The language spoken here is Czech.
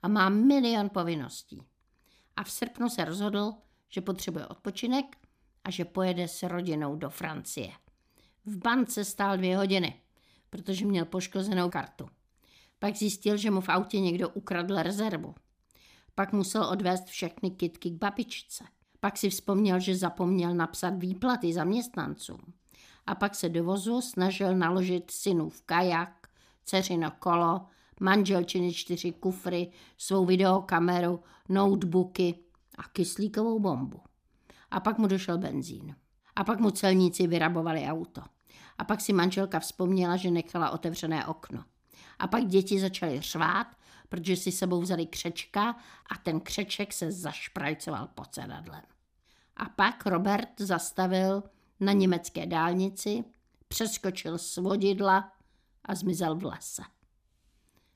a má milion povinností. A v srpnu se rozhodl, že potřebuje odpočinek a že pojede s rodinou do Francie. V bance stál dvě hodiny, protože měl poškozenou kartu. Pak zjistil, že mu v autě někdo ukradl rezervu. Pak musel odvést všechny kitky k babičce. Pak si vzpomněl, že zapomněl napsat výplaty zaměstnancům. A pak se do vozu snažil naložit synů v kajak, dceři na kolo, manželčiny čtyři kufry, svou videokameru, notebooky a kyslíkovou bombu. A pak mu došel benzín. A pak mu celníci vyrabovali auto. A pak si manželka vzpomněla, že nechala otevřené okno. A pak děti začaly řvát, protože si sebou vzali křečka a ten křeček se zašprajcoval po A pak Robert zastavil na německé dálnici, přeskočil svodidla a zmizel v lese